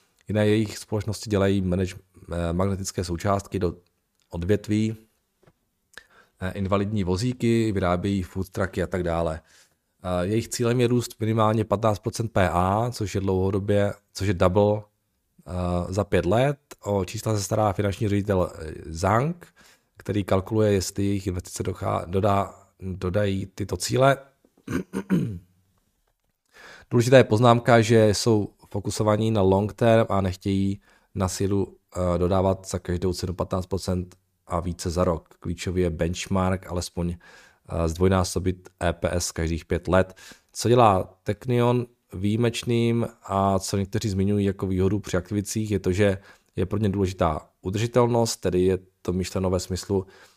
Jiné jejich společnosti dělají magnetické součástky do odvětví invalidní vozíky, vyrábějí food trucky a tak dále. Jejich cílem je růst minimálně 15% PA, což je dlouhodobě, což je double za 5 let. O čísla se stará finanční ředitel Zank, který kalkuluje, jestli jejich investice dodají tyto cíle. Důležitá je poznámka, že jsou fokusovaní na long term a nechtějí na sílu dodávat za každou cenu 15 a více za rok. Klíčově je benchmark, alespoň zdvojnásobit EPS každých pět let. Co dělá Technion výjimečným a co někteří zmiňují jako výhodu při aktivicích, je to, že je pro ně důležitá udržitelnost, tedy je to myšleno ve smyslu,